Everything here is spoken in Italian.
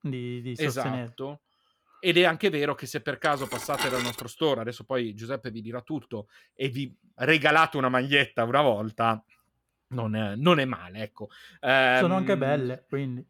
di, di seguire. Esatto. Ed è anche vero che se per caso passate dal nostro store, adesso poi Giuseppe vi dirà tutto e vi regalate una maglietta una volta, non è, non è male. Ecco. Eh, Sono anche belle, quindi.